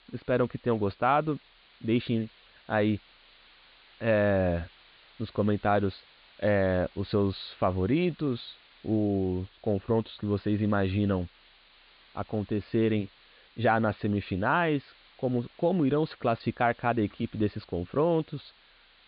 Espero que tenham gostado, deixem aí é, nos comentários é, os seus favoritos, os confrontos que vocês imaginam Acontecerem já nas semifinais, como, como irão se classificar cada equipe desses confrontos,